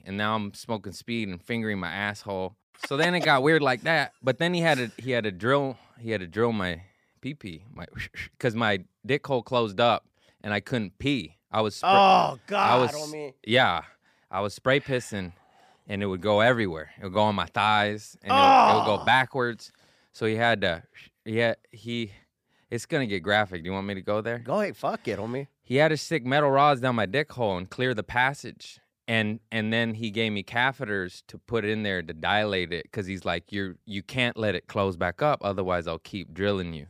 and now I'm smoking speed and fingering my asshole. So then it got weird like that. But then he had a he had a drill. He had to drill my pee pee, my, cause my dick hole closed up and I couldn't pee. I was spra- oh god, I was, homie. Yeah, I was spray pissing, and it would go everywhere. It would go on my thighs and oh. it, would, it would go backwards. So he had to, yeah, he, he, it's gonna get graphic. Do you want me to go there? Go ahead, fuck it, homie. He had to stick metal rods down my dick hole and clear the passage. And and then he gave me catheters to put in there to dilate it because he's like, you you can't let it close back up. Otherwise, I'll keep drilling you.